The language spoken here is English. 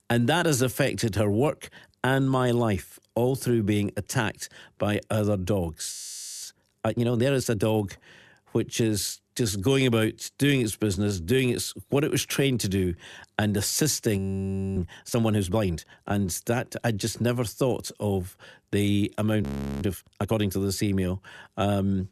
and that has affected her work and my life all through being attacked by other dogs. I, you know, there is a dog which is just going about doing its business, doing its what it was trained to do, and assisting someone who's blind. And that I just never thought of the amount of, according to this email. Um,